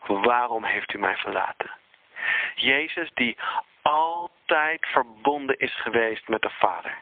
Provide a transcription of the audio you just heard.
Waarom heeft u mij verlaten? Jezus die altijd verbonden is geweest met de Vader,